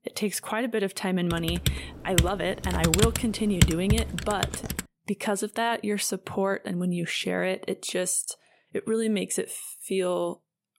It takes quite a bit of time and money. I love it and I will continue doing it, but because of that, your support and when you share it, it just it really makes it feel